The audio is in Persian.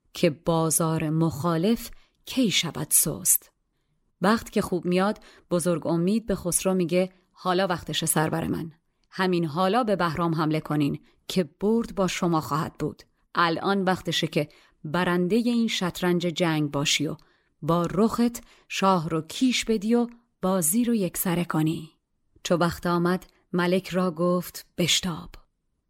که بازار مخالف کی شود سست وقت که خوب میاد بزرگ امید به خسرو میگه حالا وقتش سر بر من همین حالا به بهرام حمله کنین که برد با شما خواهد بود الان وقتشه که برنده این شطرنج جنگ باشی و با رخت شاه رو کیش بدی و بازی رو یک سره کنی چو وقت آمد ملک را گفت بشتاب